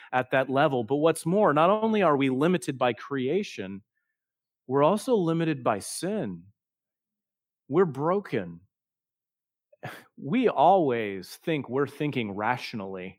at that level. But what's more, not only are we limited by creation, we're also limited by sin. We're broken. We always think we're thinking rationally,